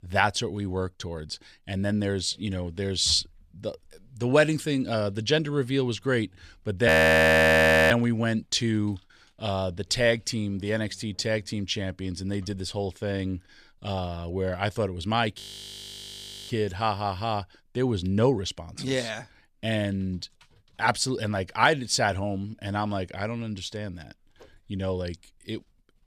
that's what we work towards. And then there's you know there's the the wedding thing uh, the gender reveal was great, but then we went to uh, the tag team, the NXT tag team champions and they did this whole thing. Uh, where I thought it was my kid, ha ha ha. There was no response. Yeah. And absolutely. And like, I sat home and I'm like, I don't understand that. You know, like, it